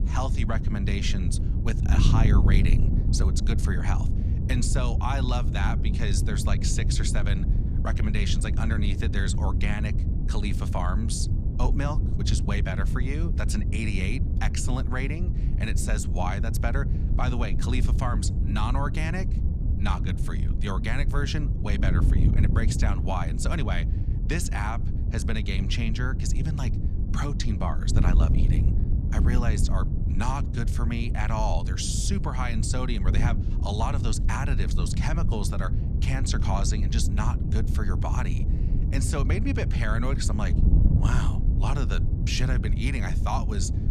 healthy recommendations with a higher rating. So it's good for your health. And so I love that because there's like six or seven recommendations. Like underneath it, there's organic Khalifa Farms oat milk, which is way better for you. That's an 88 excellent rating. And it says why that's better. By the way, Khalifa Farms non organic. Not good for you. The organic version, way better for you. And it breaks down why. And so, anyway, this app has been a game changer because even like protein bars that I love eating, I realized are not good for me at all. They're super high in sodium, or they have a lot of those additives, those chemicals that are cancer causing and just not good for your body. And so it made me a bit paranoid because I'm like, wow, a lot of the shit I've been eating I thought was